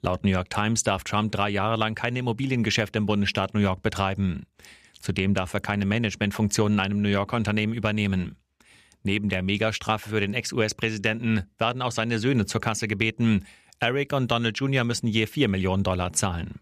Laut New York Times darf Trump drei Jahre lang kein Immobiliengeschäft im Bundesstaat New York betreiben. Zudem darf er keine Managementfunktion in einem New Yorker Unternehmen übernehmen. Neben der Megastrafe für den Ex-US-Präsidenten werden auch seine Söhne zur Kasse gebeten. Eric und Donald Jr. müssen je vier Millionen Dollar zahlen.